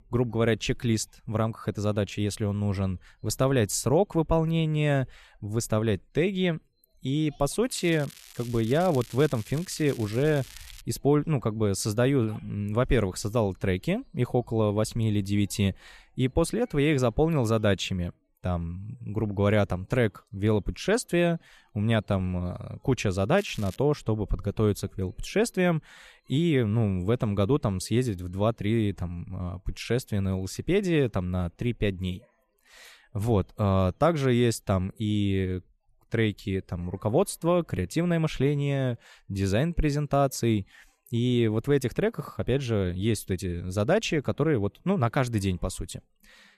грубо говоря, чек-лист в рамках этой задачи, если он нужен, выставлять срок выполнения, выставлять теги. И, по сути как бы я вот в этом финксе уже использую, ну, как бы создаю, во-первых, создал треки, их около 8 или 9, и после этого я их заполнил задачами. Там, грубо говоря, там трек велопутешествия, у меня там куча задач на то, чтобы подготовиться к велопутешествиям, и, ну, в этом году там съездить в 2-3 там путешествия на велосипеде, там, на 3-5 дней. Вот, также есть там и треки, там, руководство, креативное мышление, дизайн презентаций. И вот в этих треках, опять же, есть вот эти задачи, которые вот, ну, на каждый день, по сути.